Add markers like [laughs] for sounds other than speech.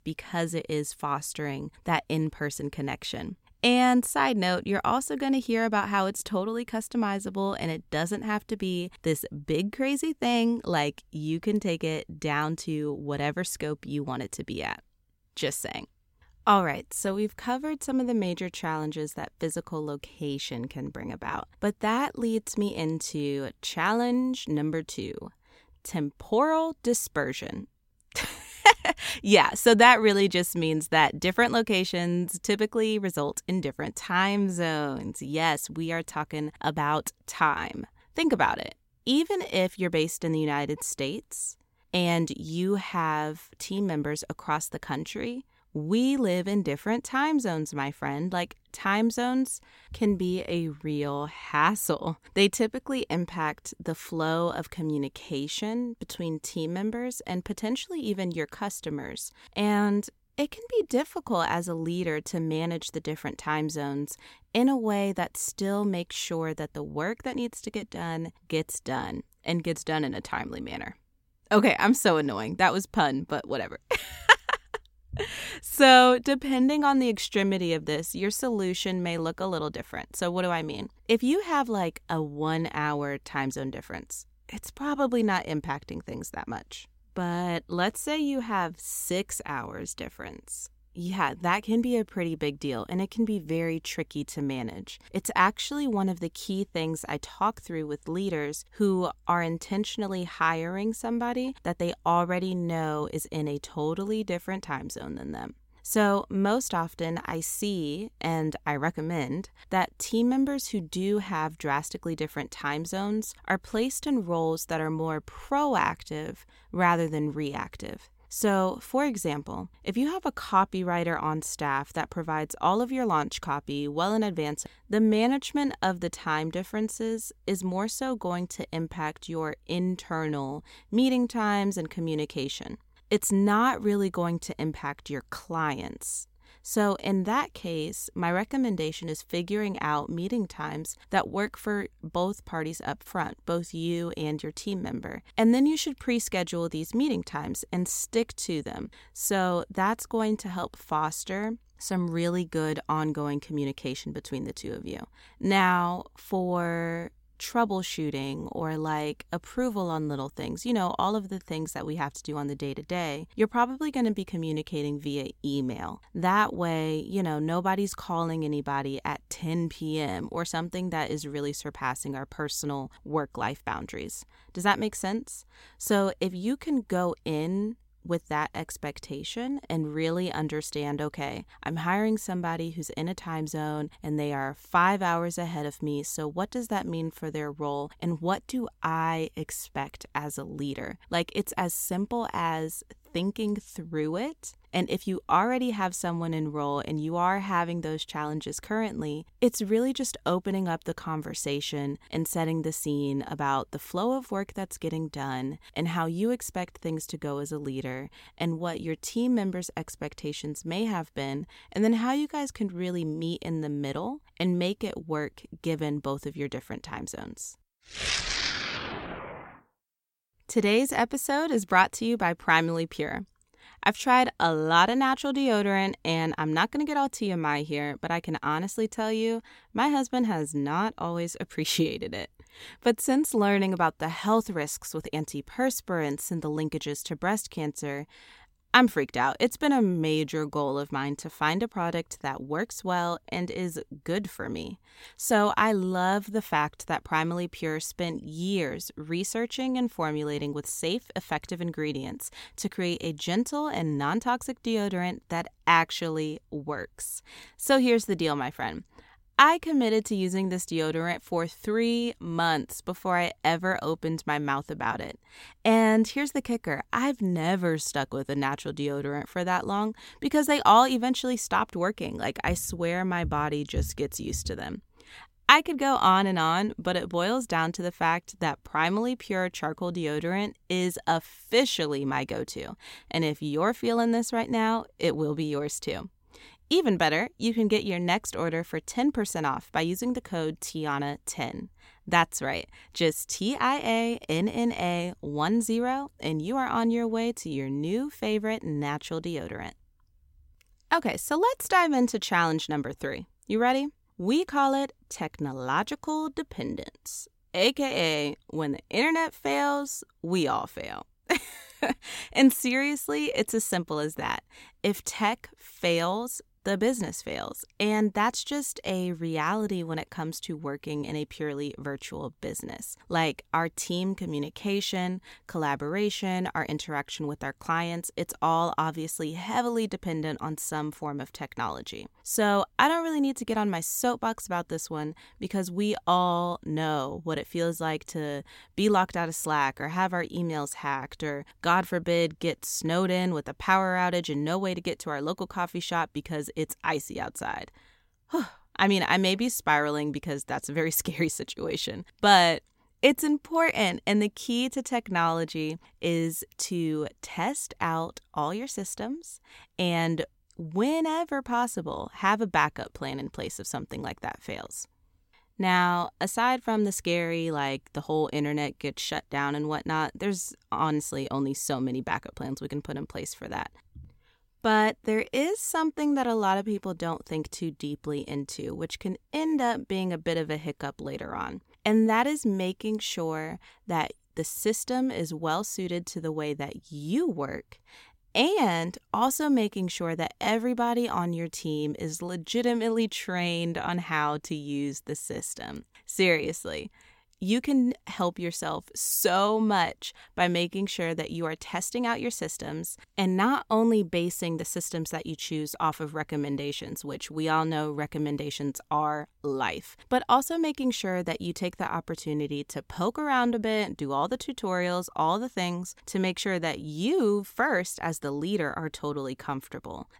because it is fostering that in person connection. And, side note, you're also gonna hear about how it's totally customizable and it doesn't have to be this big crazy thing. Like, you can take it down to whatever scope you want it to be at. Just saying. All right, so we've covered some of the major challenges that physical location can bring about, but that leads me into challenge number two temporal dispersion. [laughs] yeah, so that really just means that different locations typically result in different time zones. Yes, we are talking about time. Think about it. Even if you're based in the United States and you have team members across the country, we live in different time zones my friend like time zones can be a real hassle they typically impact the flow of communication between team members and potentially even your customers and it can be difficult as a leader to manage the different time zones in a way that still makes sure that the work that needs to get done gets done and gets done in a timely manner okay i'm so annoying that was pun but whatever [laughs] So, depending on the extremity of this, your solution may look a little different. So, what do I mean? If you have like a one hour time zone difference, it's probably not impacting things that much. But let's say you have six hours difference. Yeah, that can be a pretty big deal and it can be very tricky to manage. It's actually one of the key things I talk through with leaders who are intentionally hiring somebody that they already know is in a totally different time zone than them. So, most often I see and I recommend that team members who do have drastically different time zones are placed in roles that are more proactive rather than reactive. So, for example, if you have a copywriter on staff that provides all of your launch copy well in advance, the management of the time differences is more so going to impact your internal meeting times and communication. It's not really going to impact your clients. So, in that case, my recommendation is figuring out meeting times that work for both parties up front, both you and your team member. And then you should pre schedule these meeting times and stick to them. So, that's going to help foster some really good ongoing communication between the two of you. Now, for Troubleshooting or like approval on little things, you know, all of the things that we have to do on the day to day, you're probably going to be communicating via email. That way, you know, nobody's calling anybody at 10 p.m. or something that is really surpassing our personal work life boundaries. Does that make sense? So if you can go in. With that expectation and really understand okay, I'm hiring somebody who's in a time zone and they are five hours ahead of me. So, what does that mean for their role? And what do I expect as a leader? Like, it's as simple as thinking through it. And if you already have someone enroll and you are having those challenges currently, it's really just opening up the conversation and setting the scene about the flow of work that's getting done and how you expect things to go as a leader and what your team members' expectations may have been, and then how you guys can really meet in the middle and make it work given both of your different time zones. Today's episode is brought to you by Primally Pure. I've tried a lot of natural deodorant, and I'm not gonna get all TMI here, but I can honestly tell you my husband has not always appreciated it. But since learning about the health risks with antiperspirants and the linkages to breast cancer, I'm freaked out. It's been a major goal of mine to find a product that works well and is good for me. So, I love the fact that Primally Pure spent years researching and formulating with safe, effective ingredients to create a gentle and non toxic deodorant that actually works. So, here's the deal, my friend. I committed to using this deodorant for three months before I ever opened my mouth about it. And here's the kicker I've never stuck with a natural deodorant for that long because they all eventually stopped working. Like, I swear my body just gets used to them. I could go on and on, but it boils down to the fact that primally pure charcoal deodorant is officially my go to. And if you're feeling this right now, it will be yours too. Even better, you can get your next order for 10% off by using the code Tiana10. That's right, just T I A N N A 10 and you are on your way to your new favorite natural deodorant. Okay, so let's dive into challenge number three. You ready? We call it technological dependence, aka when the internet fails, we all fail. [laughs] and seriously, it's as simple as that. If tech fails, The business fails. And that's just a reality when it comes to working in a purely virtual business. Like our team communication, collaboration, our interaction with our clients, it's all obviously heavily dependent on some form of technology. So I don't really need to get on my soapbox about this one because we all know what it feels like to be locked out of Slack or have our emails hacked or, God forbid, get snowed in with a power outage and no way to get to our local coffee shop because. It's icy outside. [sighs] I mean, I may be spiraling because that's a very scary situation, but it's important. And the key to technology is to test out all your systems and, whenever possible, have a backup plan in place if something like that fails. Now, aside from the scary, like the whole internet gets shut down and whatnot, there's honestly only so many backup plans we can put in place for that. But there is something that a lot of people don't think too deeply into, which can end up being a bit of a hiccup later on. And that is making sure that the system is well suited to the way that you work, and also making sure that everybody on your team is legitimately trained on how to use the system. Seriously. You can help yourself so much by making sure that you are testing out your systems and not only basing the systems that you choose off of recommendations, which we all know recommendations are life, but also making sure that you take the opportunity to poke around a bit, do all the tutorials, all the things to make sure that you, first, as the leader, are totally comfortable.